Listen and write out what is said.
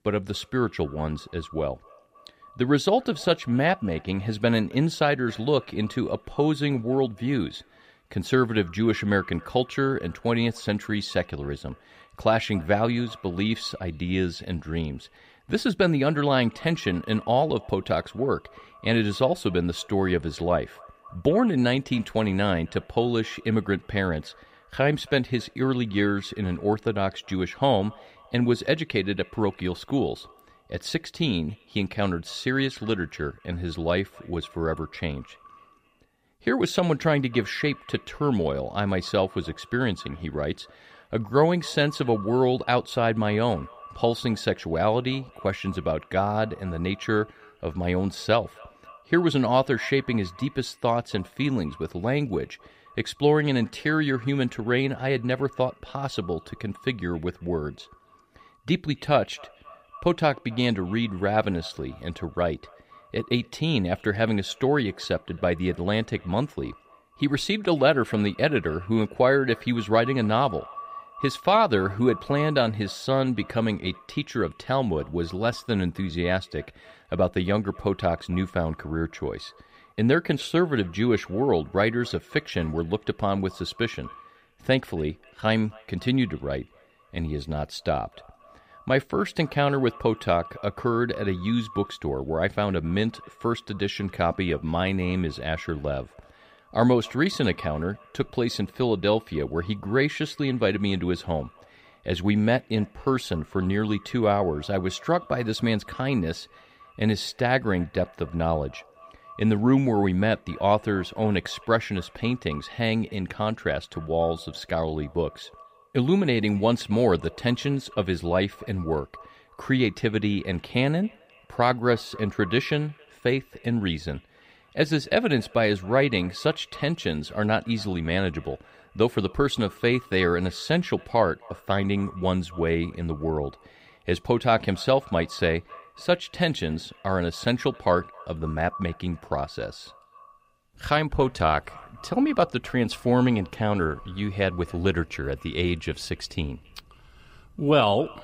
but of the spiritual ones as well. The result of such mapmaking has been an insider's look into opposing world views: conservative Jewish-American culture and 20th-century secularism, clashing values, beliefs, ideas, and dreams. This has been the underlying tension in all of Potok's work and it has also been the story of his life. Born in 1929 to Polish immigrant parents, Chaim spent his early years in an orthodox Jewish home and was educated at parochial schools. At 16, he encountered serious literature and his life was forever changed. Here was someone trying to give shape to turmoil I myself was experiencing, he writes, a growing sense of a world outside my own pulsing sexuality questions about god and the nature of my own self here was an author shaping his deepest thoughts and feelings with language exploring an interior human terrain i had never thought possible to configure with words deeply touched potok began to read ravenously and to write at 18 after having a story accepted by the atlantic monthly he received a letter from the editor who inquired if he was writing a novel his father who had planned on his son becoming a teacher of talmud was less than enthusiastic about the younger potok's newfound career choice in their conservative jewish world writers of fiction were looked upon with suspicion. thankfully chaim continued to write and he has not stopped my first encounter with potok occurred at a used bookstore where i found a mint first edition copy of my name is asher lev. Our most recent encounter took place in Philadelphia, where he graciously invited me into his home. As we met in person for nearly two hours, I was struck by this man's kindness and his staggering depth of knowledge. In the room where we met, the author's own expressionist paintings hang in contrast to walls of scholarly books, illuminating once more the tensions of his life and work creativity and canon, progress and tradition, faith and reason as is evidenced by his writing, such tensions are not easily manageable, though for the person of faith they are an essential part of finding one's way in the world. as potok himself might say, such tensions are an essential part of the map making process. chaim potok, tell me about the transforming encounter you had with literature at the age of sixteen. well,